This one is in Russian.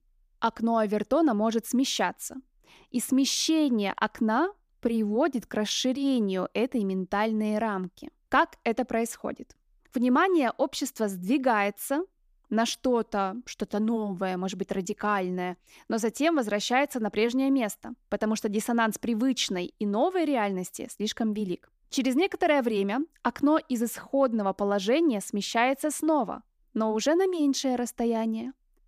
Окно Авертона может смещаться. И смещение окна приводит к расширению этой ментальной рамки. Как это происходит? Внимание общества сдвигается на что-то, что-то новое, может быть, радикальное, но затем возвращается на прежнее место, потому что диссонанс привычной и новой реальности слишком велик. Через некоторое время окно из исходного положения смещается снова, но уже на меньшее расстояние.